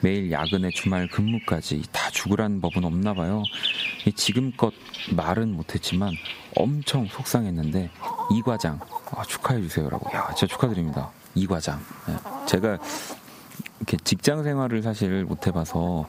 매일 야근에 주말 근무까지 다 죽으란 법은 없나 봐요. 지금껏 말은 못 했지만 엄청 속상했는데 이 과장 축하해 주세요라고 야 진짜 축하드립니다 이 과장 제가 이렇게 직장 생활을 사실 못 해봐서